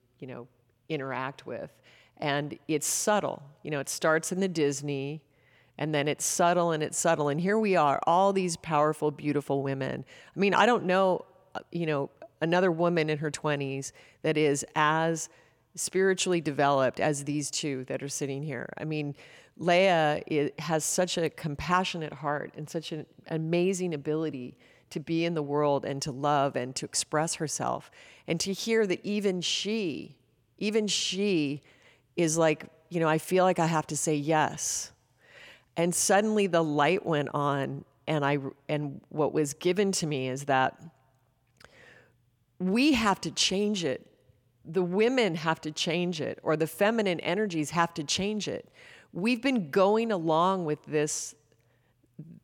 you know, interact with. And it's subtle, you know, it starts in the Disney and then it's subtle and it's subtle and here we are all these powerful beautiful women i mean i don't know you know another woman in her 20s that is as spiritually developed as these two that are sitting here i mean leah has such a compassionate heart and such an amazing ability to be in the world and to love and to express herself and to hear that even she even she is like you know i feel like i have to say yes and suddenly the light went on and i and what was given to me is that we have to change it the women have to change it or the feminine energies have to change it we've been going along with this